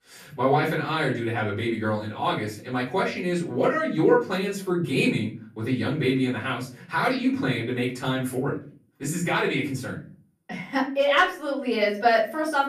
my wife and i are due to have a baby girl in august and my question is what are your plans for gaming with a young baby in the house how do you plan to make time for it this has got to be a concern it absolutely is, but first off,